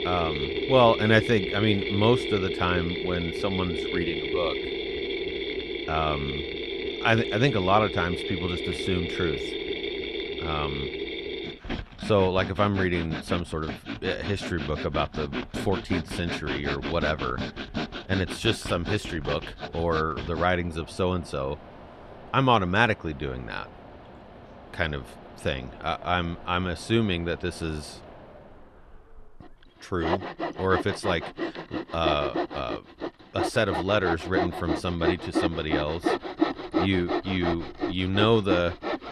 um, well and i think i mean most of the time when someone's reading a book um, I, th- I think a lot of times people just assume truth um, so like if i'm reading some sort of history book about the 14th century or whatever and it's just some history book or the writings of so and so I'm automatically doing that kind of thing. I, I'm I'm assuming that this is true, or if it's like uh, uh, a set of letters written from somebody to somebody else, you you you know the